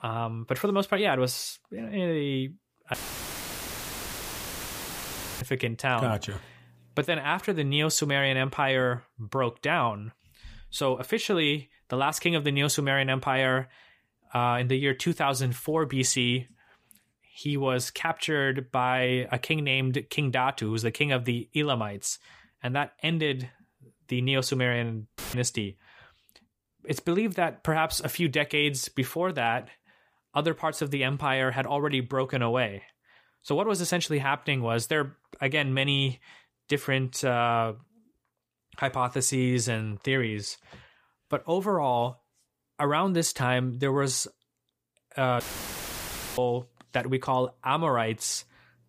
um but for the most part, yeah, it was a, a insignificant town. Gotcha. But then after the Neo Sumerian Empire broke down, so officially the last king of the Neo Sumerian Empire uh, in the year two thousand four BC he was captured by a king named king datu who was the king of the elamites and that ended the neo-sumerian dynasty it's believed that perhaps a few decades before that other parts of the empire had already broken away so what was essentially happening was there are again many different uh, hypotheses and theories but overall around this time there was uh, people that we call Amorites